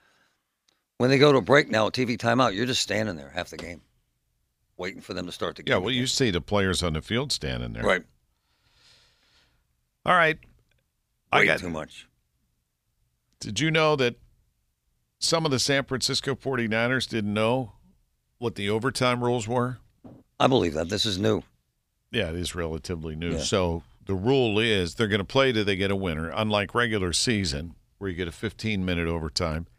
when they go to a break now, a TV timeout, you're just standing there half the game. Waiting for them to start the game. Yeah, well, game. you see the players on the field standing there. Right. All right. Wait I got too th- much. Did you know that some of the San Francisco 49ers didn't know what the overtime rules were? I believe that. This is new. Yeah, it is relatively new. Yeah. So the rule is they're going to play till they get a winner. Unlike regular season, where you get a 15 minute overtime,